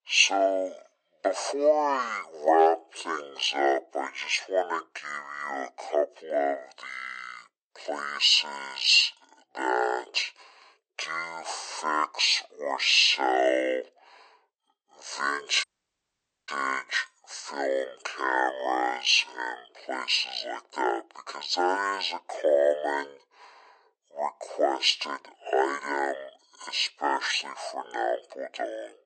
So, before I wrap things up, I just want to give you a couple of the places that do fix or sell vintage film cameras and places like that, because that is a common. Requested item, especially for Nampodong.